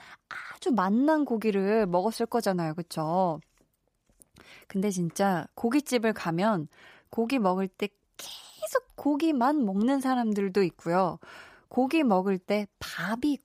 아주 맛난 고기를 먹었을 거잖아요. 그쵸? 근데 진짜 고깃집을 가면 고기 먹을 때 계속 고기만 먹는 사람들도 있고요. 고기 먹을 때 밥이